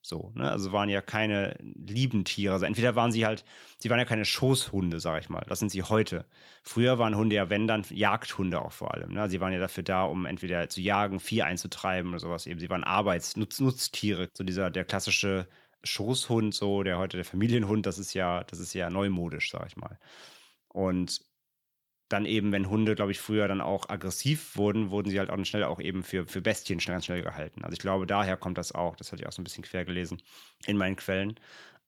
so. Ne? Also waren ja keine lieben Tiere. Also entweder waren sie halt, sie waren ja keine Schoßhunde, sag ich mal. Das sind sie heute. Früher waren Hunde ja, wenn dann, Jagdhunde auch vor allem. Ne? Sie waren ja dafür da, um entweder zu jagen, Vieh einzutreiben oder sowas eben. Sie waren Arbeits-, so dieser, der klassische, Schoßhund, so der heute der Familienhund, das ist ja, das ist ja neumodisch, sage ich mal. Und dann, eben, wenn Hunde, glaube ich, früher dann auch aggressiv wurden, wurden sie halt auch schnell auch eben für, für Bestien schnell, schnell gehalten. Also, ich glaube, daher kommt das auch, das hatte ich auch so ein bisschen quer gelesen in meinen Quellen.